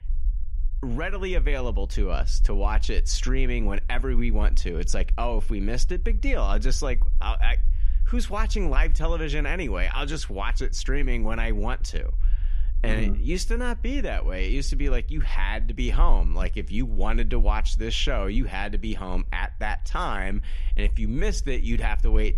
readily available to us to watch it streaming whenever we want to, it's like, Oh, if we missed it, big deal. I'll just like, I'll act, who's watching live television anyway i'll just watch it streaming when i want to and mm-hmm. it used to not be that way it used to be like you had to be home like if you wanted to watch this show you had to be home at that time and if you missed it you'd have to wait